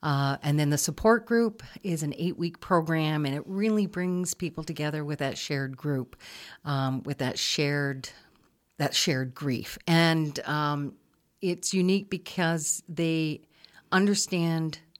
and then the support group is an eight-week program, and it really brings people together with that shared group, um, with that shared that shared grief and. Um, it's unique because they understand